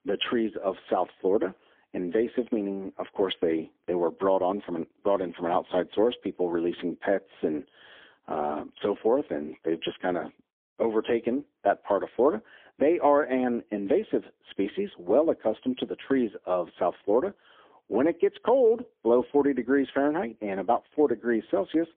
the trees of South Florida, invasive meaning, of course, they they were brought on from brought in from an outside source. People releasing pets and uh, so forth, and they've just kind of overtaken that part of Florida. They are an invasive species, well accustomed to the trees of South Florida. When it gets cold, below forty degrees Fahrenheit and about four degrees Celsius,